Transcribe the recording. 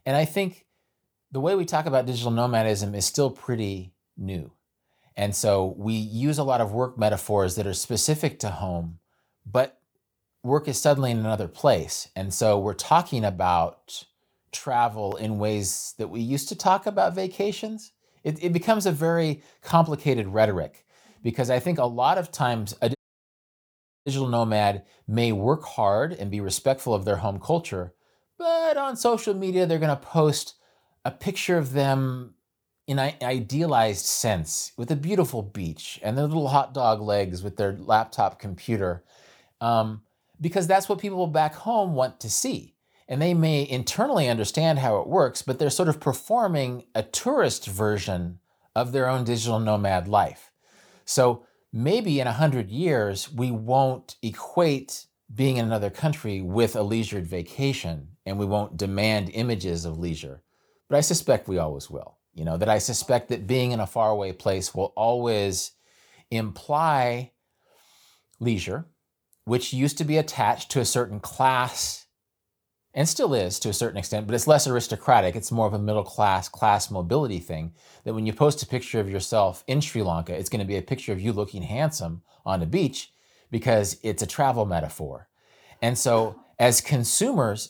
And I think the way we talk about digital nomadism is still pretty new. And so we use a lot of work metaphors that are specific to home, but work is suddenly in another place. And so we're talking about travel in ways that we used to talk about vacations. It becomes a very complicated rhetoric because I think a lot of times a digital nomad may work hard and be respectful of their home culture, but on social media, they're going to post a picture of them in an idealized sense with a beautiful beach and their little hot dog legs with their laptop computer um, because that's what people back home want to see. And they may internally understand how it works, but they're sort of performing a tourist version. Of their own digital nomad life. So maybe in a hundred years we won't equate being in another country with a leisured vacation and we won't demand images of leisure, but I suspect we always will. You know, that I suspect that being in a faraway place will always imply leisure, which used to be attached to a certain class. And still is to a certain extent, but it's less aristocratic. It's more of a middle class, class mobility thing that when you post a picture of yourself in Sri Lanka, it's going to be a picture of you looking handsome on a beach because it's a travel metaphor. And so, as consumers